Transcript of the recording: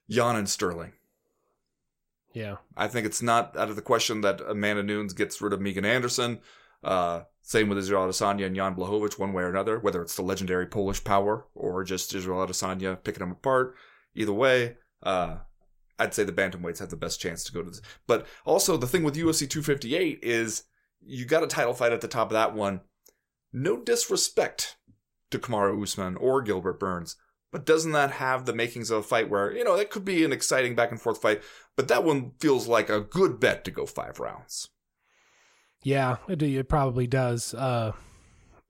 Jan and Sterling. Yeah. I think it's not out of the question that Amanda Nunes gets rid of Megan Anderson. Uh, same with Israel Adesanya and Jan Blahovich one way or another, whether it's the legendary Polish power or just Israel Adesanya picking them apart. Either way, uh, I'd say the Bantamweights have the best chance to go to this. But also the thing with UFC 258 is you got a title fight at the top of that one. No disrespect to Kamara Usman or Gilbert Burns. But doesn't that have the makings of a fight where you know it could be an exciting back and forth fight? But that one feels like a good bet to go five rounds. Yeah, it, it probably does. Uh,